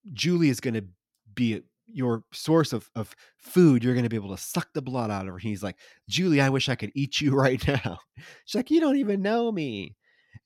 Julie is gonna be your source of, of food. you're gonna be able to suck the blood out of her. he's like, Julie, I wish I could eat you right now. She's like you don't even know me.